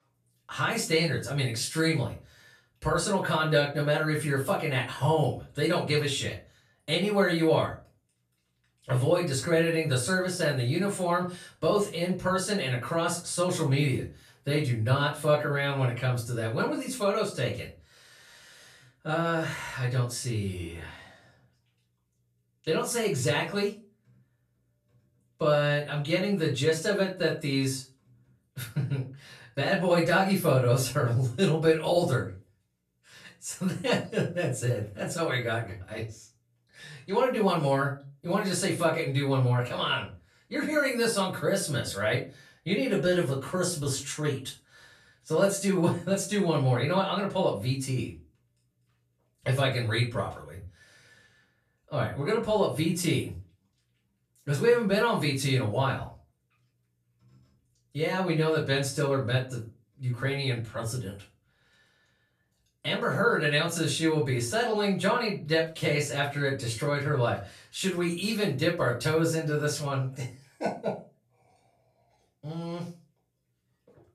High standards. I mean, extremely. Personal conduct, no matter if you're fucking at home. They don't give a shit. Anywhere you are avoid discrediting the service and the uniform both in person and across social media they do not fuck around when it comes to that when were these photos taken uh i don't see they don't say exactly but i'm getting the gist of it that these bad boy doggy photos are a little bit older so that, that's it that's all we got guys you want to do one more you want to just say fuck it and do one more. Come on. You're hearing this on Christmas, right? You need a bit of a Christmas treat. So let's do let's do one more. You know what? I'm going to pull up VT. If I can read properly. All right, we're going to pull up VT. Cuz we haven't been on VT in a while. Yeah, we know that Ben Stiller met the Ukrainian president amber heard announces she will be settling johnny depp case after it destroyed her life should we even dip our toes into this one mm.